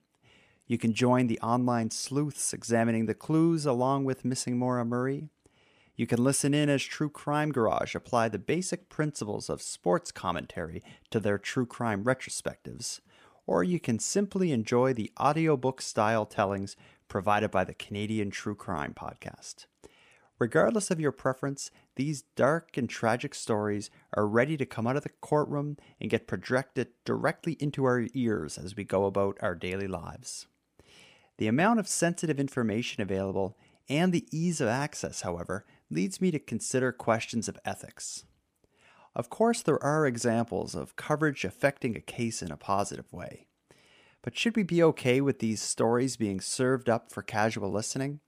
you can join the online sleuths examining the clues along with missing maura murray you can listen in as true crime garage apply the basic principles of sports commentary to their true crime retrospectives. Or you can simply enjoy the audiobook style tellings provided by the Canadian True Crime Podcast. Regardless of your preference, these dark and tragic stories are ready to come out of the courtroom and get projected directly into our ears as we go about our daily lives. The amount of sensitive information available and the ease of access, however, leads me to consider questions of ethics. Of course, there are examples of coverage affecting a case in a positive way. But should we be okay with these stories being served up for casual listening?